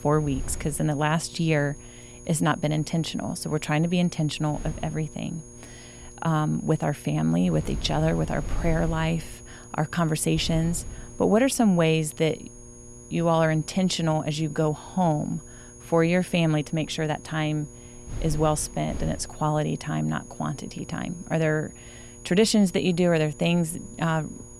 four weeks because in the last year, it's not been intentional. So, we're trying to be intentional of everything. Um, with our family, with each other, with our prayer life, our conversations. But what are some ways that you all are intentional as you go home for your family to make sure that time is well spent and it's quality time, not quantity time? Are there traditions that you do? Are there things uh,